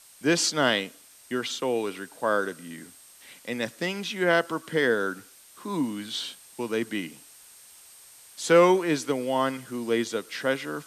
this night your soul is required of you. And the things you have prepared, whose will they be? So is the one who lays up treasure